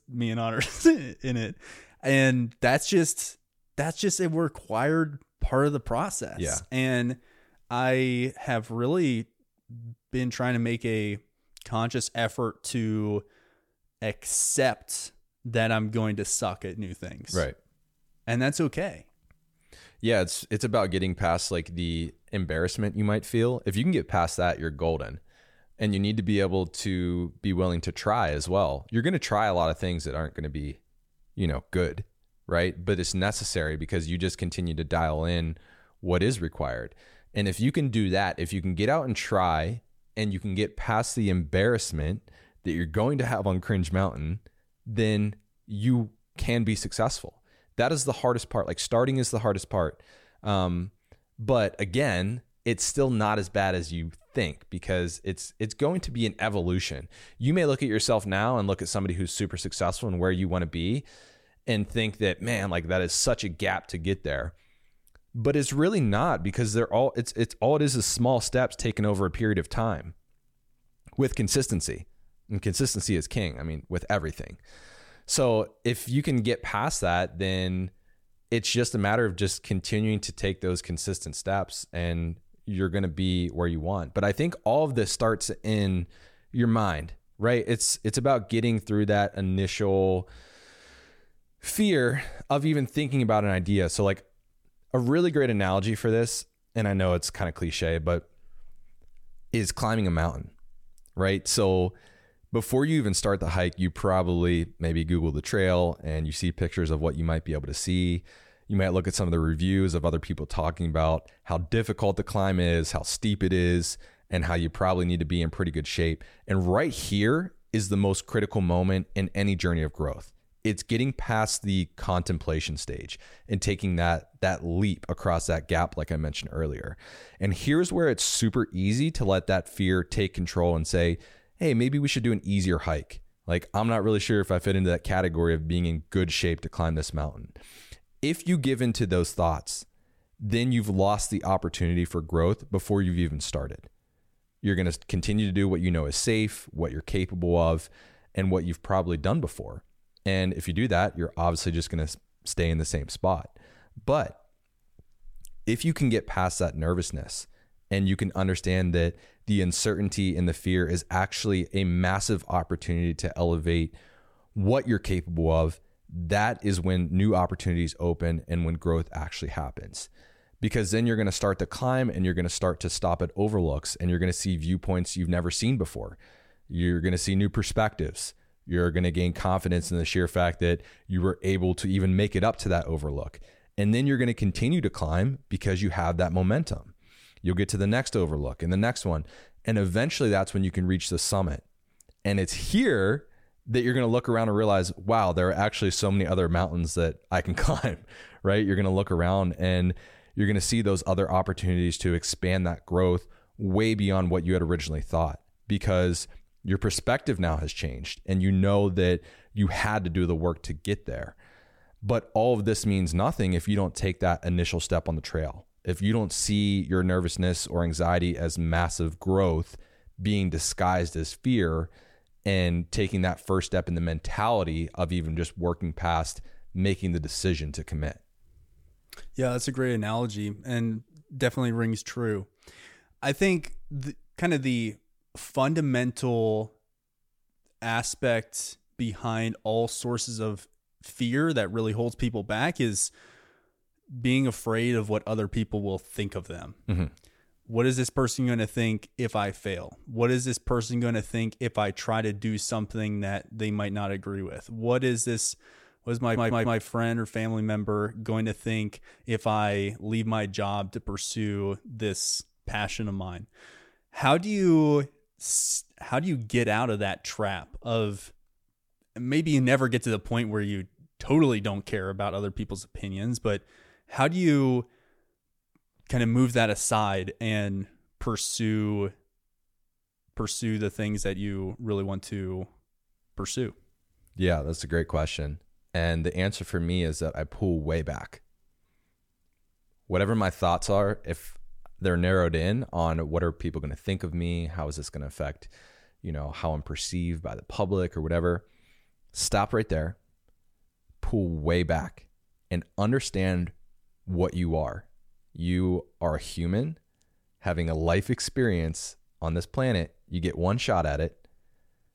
me and honor in it and that's just that's just a required part of the process yeah. and i have really been trying to make a conscious effort to accept that i'm going to suck at new things right and that's okay yeah it's it's about getting past like the embarrassment you might feel if you can get past that you're golden and you need to be able to be willing to try as well. You're going to try a lot of things that aren't going to be, you know, good, right? But it's necessary because you just continue to dial in what is required. And if you can do that, if you can get out and try, and you can get past the embarrassment that you're going to have on Cringe Mountain, then you can be successful. That is the hardest part. Like starting is the hardest part. Um, but again. It's still not as bad as you think because it's it's going to be an evolution. You may look at yourself now and look at somebody who's super successful and where you want to be, and think that man, like that is such a gap to get there, but it's really not because they're all it's it's all it is is small steps taken over a period of time, with consistency, and consistency is king. I mean, with everything. So if you can get past that, then it's just a matter of just continuing to take those consistent steps and you're going to be where you want. But I think all of this starts in your mind, right? It's it's about getting through that initial fear of even thinking about an idea. So like a really great analogy for this, and I know it's kind of cliché, but is climbing a mountain, right? So before you even start the hike, you probably maybe google the trail and you see pictures of what you might be able to see. You might look at some of the reviews of other people talking about how difficult the climb is, how steep it is, and how you probably need to be in pretty good shape. And right here is the most critical moment in any journey of growth. It's getting past the contemplation stage and taking that that leap across that gap like I mentioned earlier. And here's where it's super easy to let that fear take control and say, "Hey, maybe we should do an easier hike. Like, I'm not really sure if I fit into that category of being in good shape to climb this mountain." If you give in to those thoughts, then you've lost the opportunity for growth before you've even started. You're going to continue to do what you know is safe, what you're capable of, and what you've probably done before. And if you do that, you're obviously just going to stay in the same spot. But if you can get past that nervousness and you can understand that the uncertainty and the fear is actually a massive opportunity to elevate what you're capable of, that is when new opportunities open and when growth actually happens. Because then you're gonna to start to climb and you're gonna to start to stop at overlooks and you're gonna see viewpoints you've never seen before. You're gonna see new perspectives. You're gonna gain confidence in the sheer fact that you were able to even make it up to that overlook. And then you're gonna to continue to climb because you have that momentum. You'll get to the next overlook and the next one. And eventually that's when you can reach the summit. And it's here. That you're gonna look around and realize, wow, there are actually so many other mountains that I can climb, right? You're gonna look around and you're gonna see those other opportunities to expand that growth way beyond what you had originally thought because your perspective now has changed and you know that you had to do the work to get there. But all of this means nothing if you don't take that initial step on the trail, if you don't see your nervousness or anxiety as massive growth being disguised as fear and taking that first step in the mentality of even just working past making the decision to commit. Yeah, that's a great analogy and definitely rings true. I think the kind of the fundamental aspect behind all sources of fear that really holds people back is being afraid of what other people will think of them. Mhm. What is this person going to think if I fail? What is this person going to think if I try to do something that they might not agree with? What is this, what is my friend or family member going to think if I leave my job to pursue this passion of mine? How do you how do you get out of that trap of maybe you never get to the point where you totally don't care about other people's opinions, but how do you kind of move that aside and pursue pursue the things that you really want to pursue. Yeah, that's a great question. And the answer for me is that I pull way back. Whatever my thoughts are, if they're narrowed in on what are people going to think of me? How is this going to affect, you know, how I'm perceived by the public or whatever? Stop right there. Pull way back and understand what you are. You are human. Having a life experience on this planet, you get one shot at it.